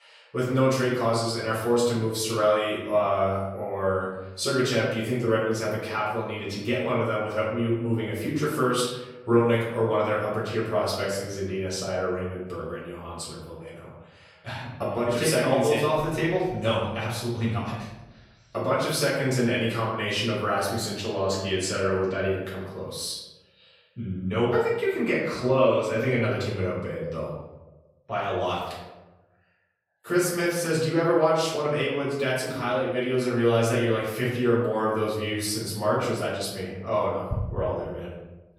with no trade clauses and are forced to move Sorelli uh, or Sergachev, do you think the Red Wings have the capital needed to get one of them without moving a future first Roenick or one of their upper tier prospects like Zadina, Sider, Raymond Berger, and Johansson or Valeno? A bunch you're of seconds all those in- off the table? No, absolutely not. A bunch of seconds in any combination of Rasmussen, Cholowski, etc. Would that even come close? Nope. I think you can get close. I think another team would outbid though, by a lot. Chris Smith says, "Do you ever watch one of Awood's Datsuk highlight videos and realize that you're like 50 or more of those views since March? or is that just me? Oh no, we're all there, man.